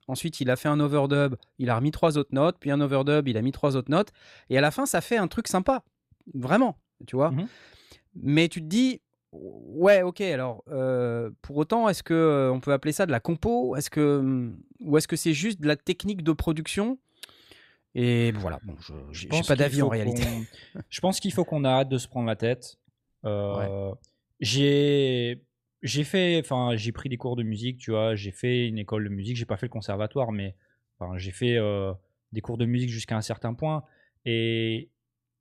Ensuite, il a fait un overdub. Il a remis trois autres notes. Puis un overdub. Il a mis trois autres notes. Et à la fin, ça fait un truc sympa, vraiment. Tu vois. Mm-hmm. Mais tu te dis. Ouais, ok. Alors, euh, pour autant, est-ce que euh, on peut appeler ça de la compo Est-ce que ou est-ce que c'est juste de la technique de production Et voilà. Bon, je n'ai pas d'avis en qu'on réalité. Qu'on, je pense qu'il faut qu'on ait hâte de se prendre la tête. Euh, ouais. J'ai, j'ai fait, enfin, j'ai pris des cours de musique. Tu vois, j'ai fait une école de musique. J'ai pas fait le conservatoire, mais j'ai fait euh, des cours de musique jusqu'à un certain point. Et